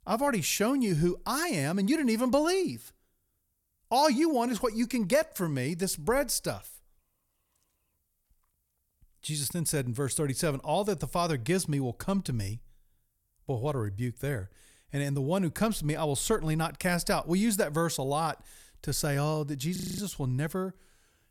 I've already shown you who I am and you didn't even believe." all you want is what you can get from me this bread stuff jesus then said in verse 37 all that the father gives me will come to me well what a rebuke there and, and the one who comes to me i will certainly not cast out we use that verse a lot to say oh that jesus will never